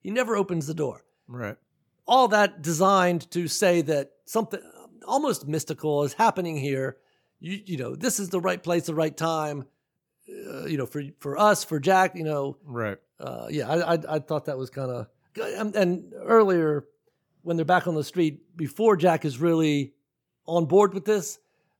He never opens the door. Right. All that designed to say that something almost mystical is happening here. You, you know, this is the right place, the right time. Uh, you know, for for us, for Jack. You know. Right. Uh, yeah, I, I I thought that was kind of. And earlier, when they're back on the street, before Jack is really on board with this,